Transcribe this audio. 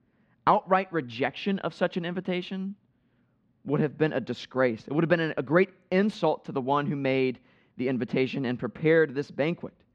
outright rejection of such an invitation would have been a disgrace. It would have been a great insult to the one who made the invitation and prepared this banquet.